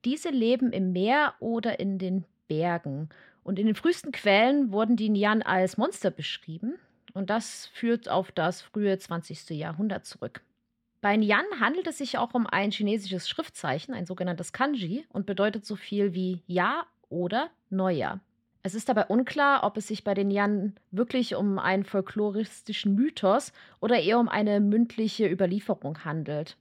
Diese leben im Meer oder in den Bergen. Und in den frühesten Quellen wurden die Nian als Monster beschrieben. Und das führt auf das frühe 20. Jahrhundert zurück. Bei den handelt es sich auch um ein chinesisches Schriftzeichen, ein sogenanntes Kanji, und bedeutet so viel wie Ja oder Neujahr. Es ist dabei unklar, ob es sich bei den Yan wirklich um einen folkloristischen Mythos oder eher um eine mündliche Überlieferung handelt.